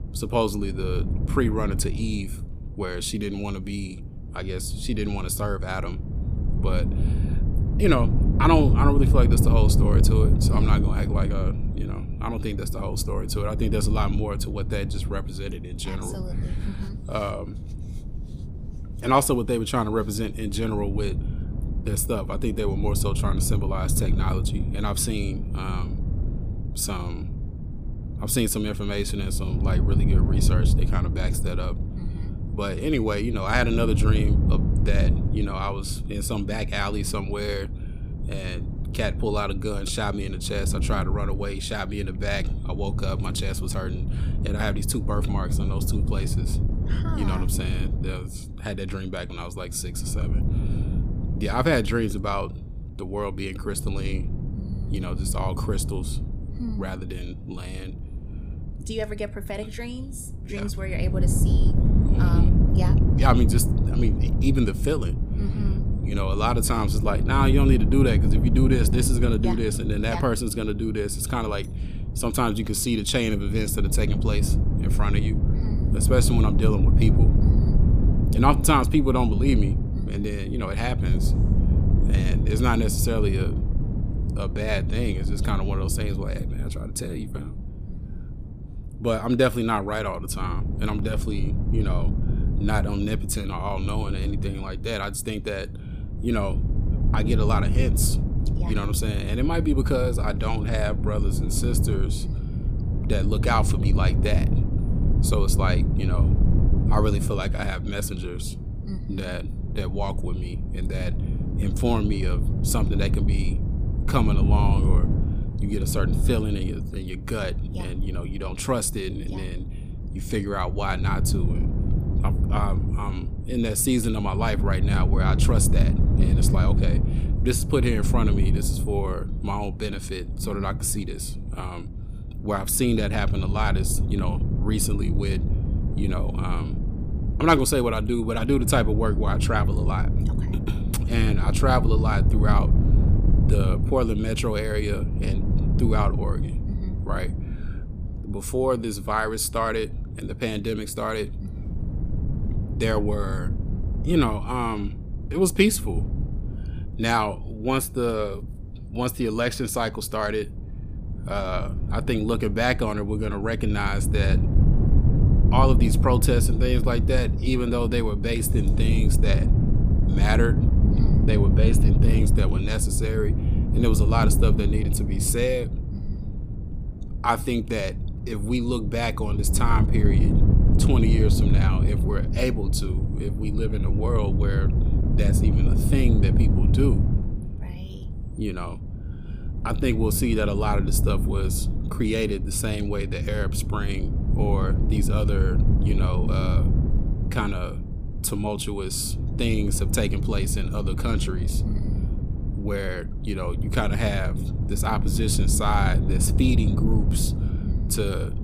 supposedly the pre-runner to eve where she didn't want to be, I guess she didn't want to serve Adam. But you know, I don't, I don't really feel like that's the whole story to it. So mm-hmm. I'm not gonna act like a, you know, I don't think that's the whole story to it. I think there's a lot more to what that just represented in general. Absolutely. Mm-hmm. Um, and also what they were trying to represent in general with their stuff, I think they were more so trying to symbolize technology. And I've seen um, some. I've seen some information and some, like, really good research that kind of backs that up. Mm-hmm. But anyway, you know, I had another dream of that, you know, I was in some back alley somewhere and cat pulled out a gun, shot me in the chest. I tried to run away, shot me in the back. I woke up, my chest was hurting, and I have these two birthmarks on those two places. Huh. You know what I'm saying? I had that dream back when I was, like, six or seven. Yeah, I've had dreams about the world being crystalline, mm. you know, just all crystals hmm. rather than land. Do you ever get prophetic dreams? Dreams yeah. where you're able to see, um mm-hmm. yeah, yeah. I mean, just I mean, even the feeling. Mm-hmm. You know, a lot of times it's like, nah, you don't need to do that because if you do this, this is gonna do yeah. this, and then that yeah. person's gonna do this. It's kind of like sometimes you can see the chain of events that are taking place in front of you, mm-hmm. especially when I'm dealing with people, mm-hmm. and oftentimes people don't believe me, mm-hmm. and then you know it happens, and it's not necessarily a a bad thing. It's just kind of one of those things where, hey, man, I'm trying to tell you, bro. Mm-hmm but i'm definitely not right all the time and i'm definitely, you know, not omnipotent or all knowing or anything like that. i just think that, you know, i get a lot of hints. Yeah. You know what i'm saying? And it might be because i don't have brothers and sisters mm. that look out for me like that. So it's like, you know, i really feel like i have messengers mm-hmm. that that walk with me and that inform me of something that can be coming along or you get a certain feeling in your, in your gut, yeah. and you know you don't trust it, and, yeah. and then you figure out why not to. And I'm, I'm I'm in that season of my life right now where I trust that, and mm-hmm. it's like, okay, this is put here in front of me. This is for my own benefit, so mm-hmm. that I can see this. Um, where I've seen that happen a lot is, you know, recently with, you know, um, I'm not gonna say what I do, but I do the type of work where I travel a lot, Okay. and I travel a lot throughout the portland metro area and throughout oregon mm-hmm. right before this virus started and the pandemic started mm-hmm. there were you know um it was peaceful now once the once the election cycle started uh, i think looking back on it we're going to recognize that all of these protests and things like that even though they were based in things that mattered Mm-hmm. they were based in things that were necessary and there was a lot of stuff that needed to be said mm-hmm. i think that if we look back on this time period 20 years from now if we're able to if we live in a world where that's even a thing that people do right you know i think we'll see that a lot of this stuff was created the same way the arab spring or these other you know uh kind of tumultuous things have taken place in other countries mm-hmm. where you know you kind of have this opposition side that's feeding groups mm-hmm. to